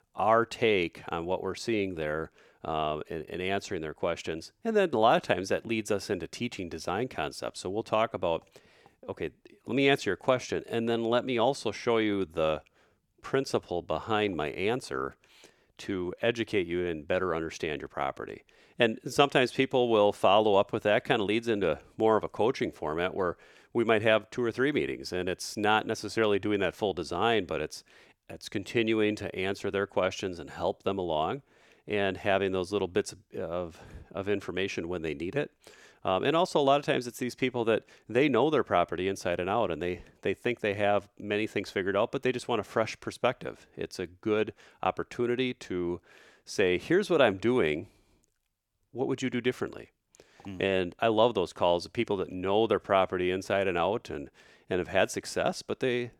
our take on what we're seeing there, uh, and, and answering their questions and then a lot of times that leads us into teaching design concepts so we'll talk about okay let me answer your question and then let me also show you the principle behind my answer to educate you and better understand your property and sometimes people will follow up with that kind of leads into more of a coaching format where we might have two or three meetings and it's not necessarily doing that full design but it's it's continuing to answer their questions and help them along and having those little bits of, of, of information when they need it. Um, and also, a lot of times it's these people that they know their property inside and out and they, they think they have many things figured out, but they just want a fresh perspective. It's a good opportunity to say, here's what I'm doing. What would you do differently? Mm-hmm. And I love those calls of people that know their property inside and out and, and have had success, but they,